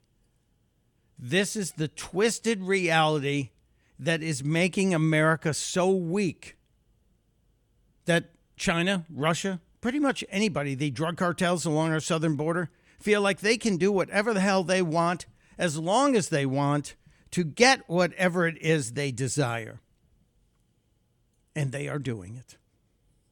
This is the twisted reality that is making America so weak that China, Russia, pretty much anybody, the drug cartels along our southern border, feel like they can do whatever the hell they want as long as they want to get whatever it is they desire. And they are doing it.